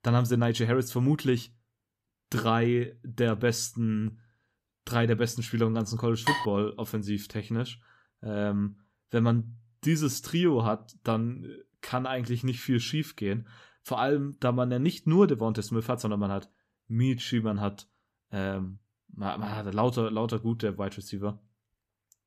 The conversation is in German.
dann haben sie Nigel Harris vermutlich drei der besten, drei der besten Spieler im ganzen College Football, offensiv technisch. Ähm, wenn man dieses Trio hat, dann kann eigentlich nicht viel schief gehen. Vor allem, da man ja nicht nur Devontae Smith hat, sondern man hat Michi, man hat ähm, man hat lauter, lauter gut der Wide Receiver.